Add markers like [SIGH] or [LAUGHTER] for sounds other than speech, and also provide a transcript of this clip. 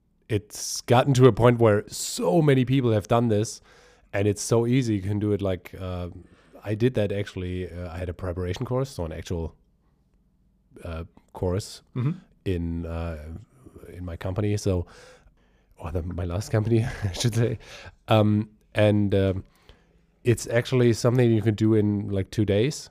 it's gotten to a point where so many people have done this and it's so easy you can do it like uh, i did that actually uh, i had a preparation course so an actual uh, course mm-hmm. in uh, in my company so or the, my last company [LAUGHS] should i should say um, and uh, it's actually something you can do in like two days